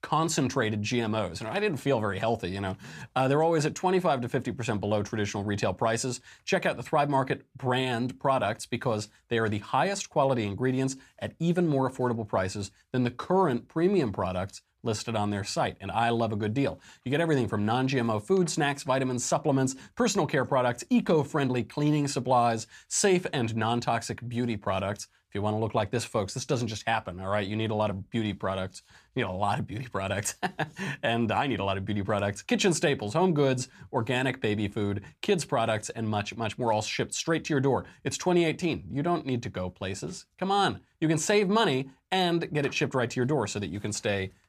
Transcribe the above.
concentrated GMOs. And I didn't feel very healthy, you know. Uh, they're always at 25 to 50% below traditional retail prices. Check out the Thrive Market brand products because they are the highest quality ingredients at even more affordable prices than the current premium products listed on their site. And I love a good deal. You get everything from non GMO food, snacks, vitamins, supplements, personal care products, eco friendly cleaning supplies, safe and non toxic beauty products. If you want to look like this folks, this doesn't just happen, all right? You need a lot of beauty products, you know, a lot of beauty products. and I need a lot of beauty products, kitchen staples, home goods, organic baby food, kids products and much much more all shipped straight to your door. It's 2018. You don't need to go places. Come on. You can save money and get it shipped right to your door so that you can stay